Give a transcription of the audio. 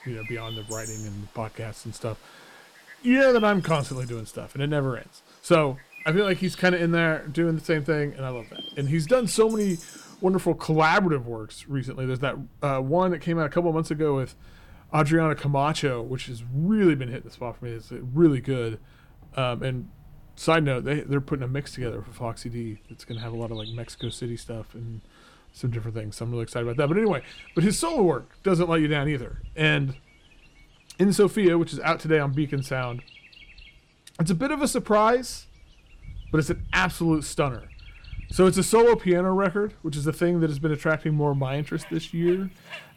you know, beyond the writing and the podcasts and stuff, you know that I'm constantly doing stuff and it never ends. So i feel like he's kind of in there, doing the same thing, and i love that. and he's done so many wonderful collaborative works recently. there's that uh, one that came out a couple of months ago with adriana camacho, which has really been hitting the spot for me. it's really good. Um, and side note, they, they're putting a mix together for foxy d that's going to have a lot of like mexico city stuff and some different things. so i'm really excited about that. but anyway, but his solo work doesn't let you down either. and in sofia, which is out today on beacon sound, it's a bit of a surprise. But it's an absolute stunner. So it's a solo piano record, which is the thing that has been attracting more of my interest this year.